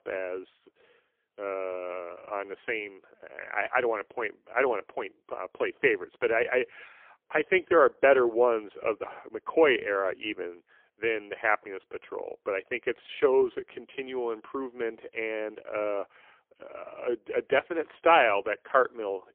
as uh on the same i, I don't want to point i don't want to point uh, play favorites but I, I i think there are better ones of the mccoy era even than the happiness patrol but i think it shows a continual improvement and uh a, a, a definite style that Cartmill